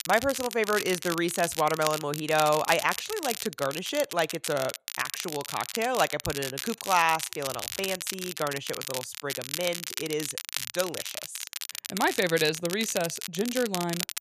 My personal favorite is the recess watermelon mojito. I actually like to garnish it like it's a actual cocktail, like I put it in a coupe glass, feel it all fancy, garnish it with a little sprig of mint. It is delicious. And my favorite is the recess ginger lime